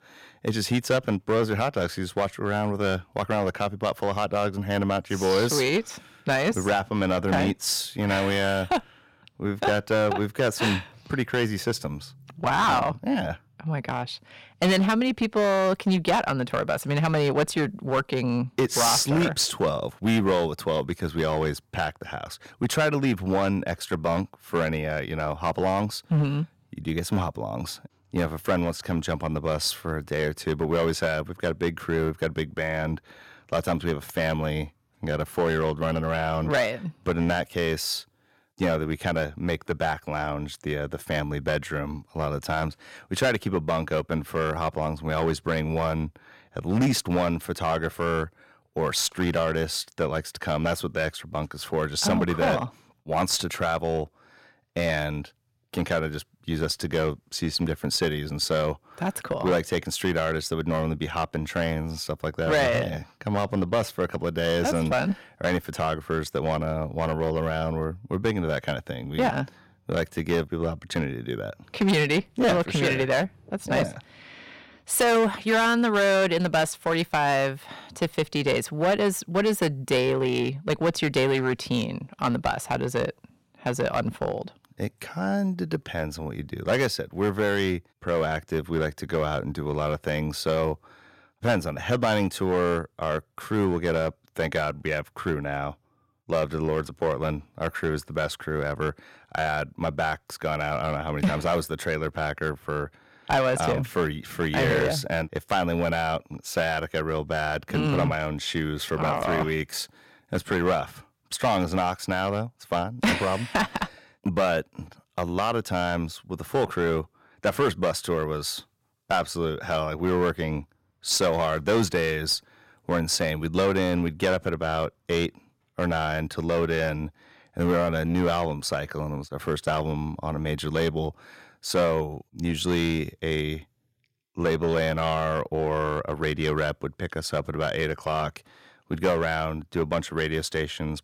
it just heats up and broils your hot dogs. You just walk around with a walk around with a coffee pot full of hot dogs and hand them out to your boys. Sweet, nice. We wrap them in other okay. meats, you know. We. uh We've got uh, we've got some pretty crazy systems. Wow! Um, yeah. Oh my gosh! And then how many people can you get on the tour bus? I mean, how many? What's your working it's roster? It sleeps twelve. We roll with twelve because we always pack the house. We try to leave one extra bunk for any uh, you know hop alongs. Mm-hmm. You do get some hop alongs. You know, if a friend wants to come jump on the bus for a day or two, but we always have we've got a big crew, we've got a big band. A lot of times we have a family. We've got a four year old running around. Right. But in that case you know that we kind of make the back lounge the uh, the family bedroom a lot of the times we try to keep a bunk open for hoplongs and we always bring one at least one photographer or street artist that likes to come that's what the extra bunk is for just somebody oh, cool. that wants to travel and can kind of just Use us to go see some different cities, and so that's cool. We like taking street artists that would normally be hopping trains and stuff like that, right? Like, hey, come up on the bus for a couple of days that's and fun. Or any photographers that want to want to roll around—we're we're big into that kind of thing. We, yeah, we like to give people opportunity to do that. Community, yeah, a little community sure. there—that's nice. Yeah. So you're on the road in the bus, forty-five to fifty days. What is what is a daily like? What's your daily routine on the bus? How does it has it unfold? It kind of depends on what you do. Like I said, we're very proactive. We like to go out and do a lot of things. So, depends on the headlining tour. Our crew will get up. Thank God we have crew now. Love to the Lords of Portland. Our crew is the best crew ever. I had my back's gone out. I don't know how many times I was the trailer packer for. I was um, for for years, and it finally went out. Sciatica, real bad. Couldn't mm. put on my own shoes for about Aww. three weeks. It's pretty rough. Strong as an ox now, though. It's fine. No problem. but a lot of times with the full crew that first bus tour was absolute hell like we were working so hard those days were insane we'd load in we'd get up at about eight or nine to load in and then we were on a new album cycle and it was our first album on a major label so usually a label A&R or a radio rep would pick us up at about eight o'clock we'd go around do a bunch of radio stations